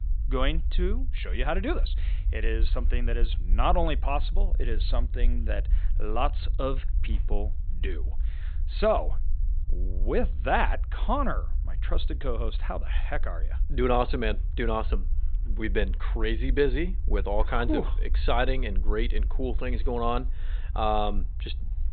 going to show you how to do this. It is something that is not only possible, it is something that lots of people do. So, with that, Connor, my trusted co host, how the heck are you? Doing awesome, man. Doing awesome. We've been crazy busy with all kinds Ooh. of exciting and great and cool things going on. Um, just